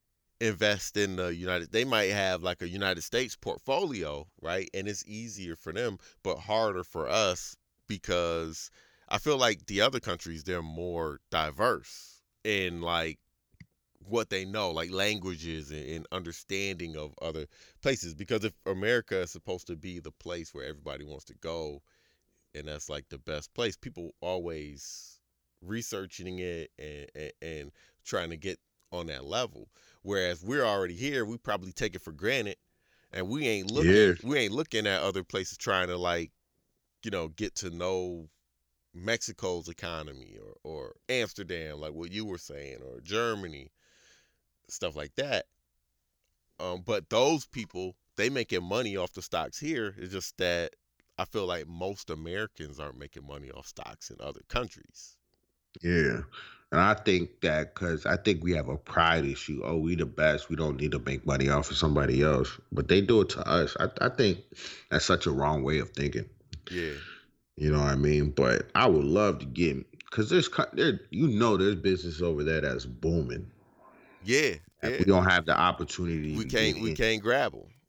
invest in the United they might have like a United States portfolio, right? And it's easier for them, but harder for us because I feel like the other countries, they're more diverse. In like what they know, like languages and understanding of other places, because if America is supposed to be the place where everybody wants to go, and that's like the best place, people always researching it and and, and trying to get on that level. Whereas we're already here, we probably take it for granted, and we ain't looking. Yeah. We ain't looking at other places trying to like, you know, get to know. Mexico's economy or, or Amsterdam, like what you were saying or Germany, stuff like that. Um, but those people, they making money off the stocks here. It's just that I feel like most Americans aren't making money off stocks in other countries. Yeah. And I think that, cause I think we have a pride issue. Oh, we the best. We don't need to make money off of somebody else, but they do it to us. I, I think that's such a wrong way of thinking. Yeah. You know what I mean, but I would love to get – because there's there, you know, there's business over there that's booming. Yeah, yeah. we don't have the opportunity. We can't. We it. can't grab them.